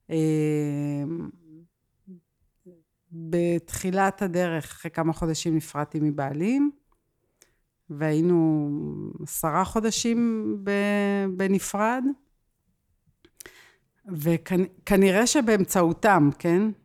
בתחילת הדרך, אחרי כמה חודשים, נפרדתי מבעלים. והיינו עשרה חודשים בנפרד וכנראה שבאמצעותם כן